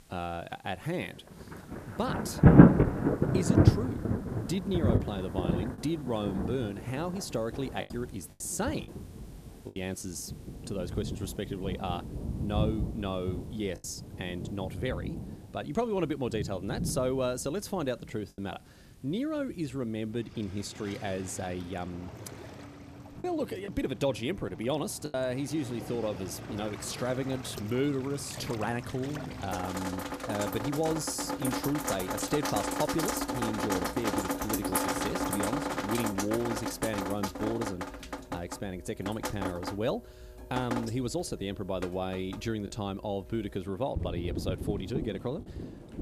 at hand. But is it true? Did Nero play the violin? Did Rome burn? How historically accurate is this saying? Well, the answers to those questions respectively are no, no, yes, and not very. But you probably want a bit more detail than that. So, uh, so let's find out the truth of the matter. Nero is remembered in history as a. Um, well, look, a bit of a dodgy emperor to be honest. Uh, he's usually thought of as, you know, extravagant, murderous, tyrannical. Um, uh, but he was, in truth, a, a steadfast populist. He enjoyed a fair bit of political success, to be honest, winning wars, expanding Rome's borders, and uh, expanding its economic power as well. Um, he was also the emperor, by the way, during the time of Boudica's revolt. Bloody episode forty-two. Get across it.